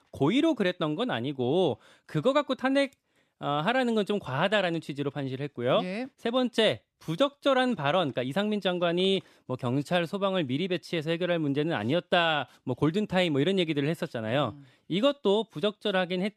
고의로 그랬던 건 아니고 그거 갖고 탄핵하라는 어, 건좀 과하다라는 취지로 판시를 했고요. 예. 세 번째, 부적절한 발언, 그러니까 이상민 장관이 뭐 경찰 소방을 미리 배치해서 해결할 문제는 아니었다, 뭐 골든타임 뭐 이런 얘기들을 했었잖아요. 음. 이것도 부적절하긴